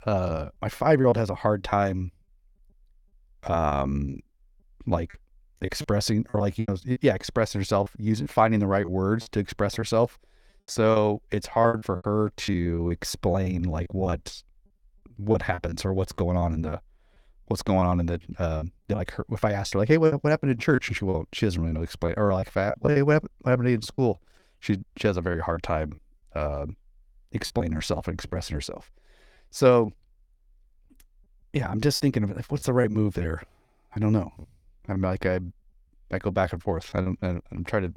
Uh, my five-year-old has a hard time, um, like expressing or like you know, yeah, expressing herself. Using finding the right words to express herself, so it's hard for her to explain like what what happens or what's going on in the what's going on in the um, like her, if I asked her like, hey, what what happened in church? And she won't. She doesn't really know how to explain or like wait, Hey, what, what happened, what happened to you in school? She she has a very hard time uh, explaining herself and expressing herself so yeah i'm just thinking of what's the right move there i don't know i'm like i, I go back and forth i don't, I don't i'm trying to